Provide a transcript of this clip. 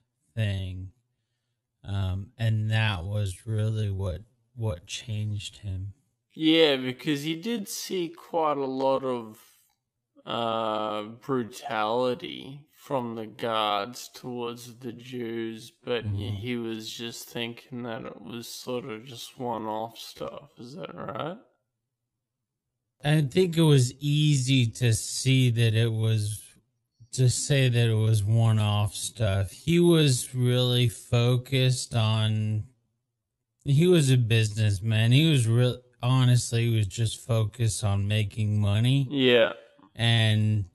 thing um, and that was really what what changed him yeah because he did see quite a lot of uh, brutality from the guards towards the jews but mm-hmm. he was just thinking that it was sort of just one-off stuff is that right i think it was easy to see that it was to say that it was one-off stuff he was really focused on he was a businessman he was really honestly he was just focused on making money yeah and